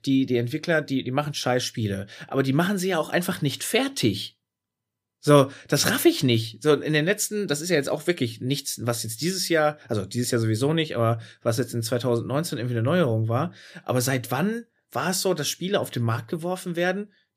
die, die Entwickler, die, die machen scheiß Spiele, Aber die machen sie ja auch einfach nicht fertig. So, das raff ich nicht. So, in den letzten, das ist ja jetzt auch wirklich nichts, was jetzt dieses Jahr, also dieses Jahr sowieso nicht, aber was jetzt in 2019 irgendwie eine Neuerung war. Aber seit wann war es so, dass Spiele auf den Markt geworfen werden,